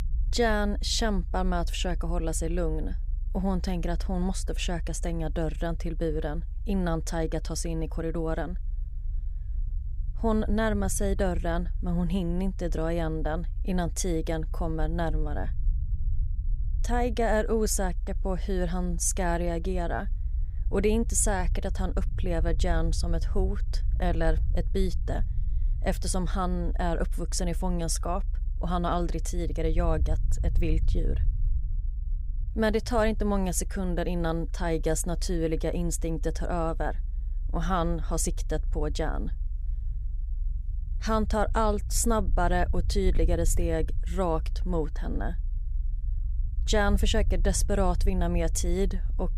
Jan kämpar med att försöka hålla sig lugn och hon tänker att hon måste försöka stänga dörren till buren innan Taiga tar sig in i korridoren. Hon närmar sig dörren men hon hinner inte dra igen den innan tigen kommer närmare Taiga är osäker på hur han ska reagera och det är inte säkert att han upplever Jan som ett hot eller ett byte eftersom han är uppvuxen i fångenskap och han har aldrig tidigare jagat ett vilt djur. Men det tar inte många sekunder innan Taigas naturliga instinkter tar över och han har siktet på Jan. Han tar allt snabbare och tydligare steg rakt mot henne Jan försöker desperat vinna mer tid och